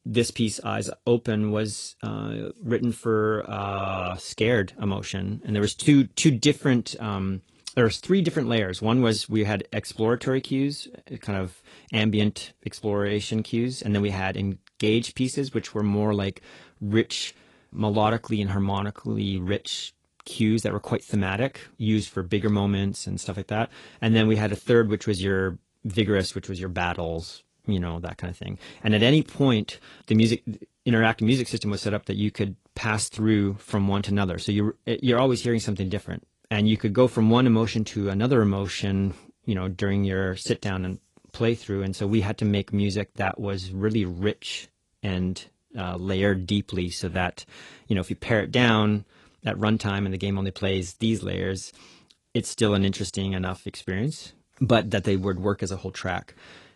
this piece eyes open was uh, written for uh, scared emotion and there was two two different um, there's three different layers one was we had exploratory cues kind of ambient exploration cues and then we had engaged pieces which were more like rich melodically and harmonically rich cues that were quite thematic used for bigger moments and stuff like that and then we had a third which was your vigorous which was your battles you know that kind of thing and at any point the music the interactive music system was set up that you could pass through from one to another so you you're always hearing something different and you could go from one emotion to another emotion, you know, during your sit down and playthrough. And so we had to make music that was really rich and uh, layered deeply, so that, you know, if you pare it down at runtime and the game only plays these layers, it's still an interesting enough experience. But that they would work as a whole track.